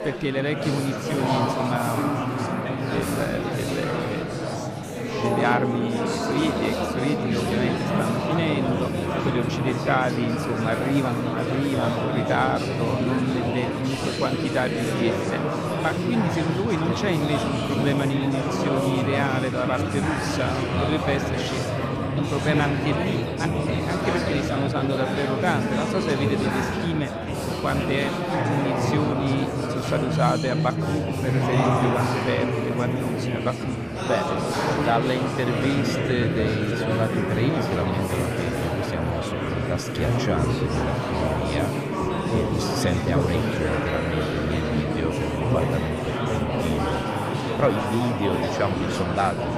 perché le vecchie munizioni insomma delle, delle delle armi sovietiche che ovviamente stanno finendo quelle occidentali insomma arrivano non arrivano con ritardo non nelle quantità richieste ma quindi secondo voi non c'è invece un problema di munizioni reale dalla parte russa potrebbe esserci un problema anche lì ma è anche perché ne stanno usando davvero tante non so se avete delle stime su quante munizioni sono state usate a Bakhmut per esempio quante perdite quante munizioni a Bakhmut dalle interviste dei soldati ucraini si lamentano che i russi hanno una superiorità schiacciante nell'artiglieria e lo si sente a orecchio letteralmente nei video che è un bombardamento continuo. Però i video, diciamo, dei soldati